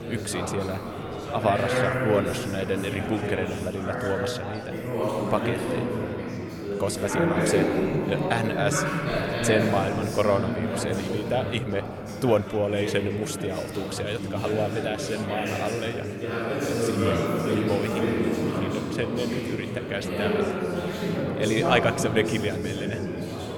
yksin siellä avarassa luonnossa näiden eri bunkkereiden välillä tuomassa niitä paketteja, koska siellä on se NS, sen maailman koronavirus, eli niitä ihme tuonpuoleisen mustia otuksia, jotka haluaa vetää sen maan alle, ja sinne mm. limoihin, mihin ne nyt yrittääkään sitä vetää. Mm. Eli aika se kirjaimellinen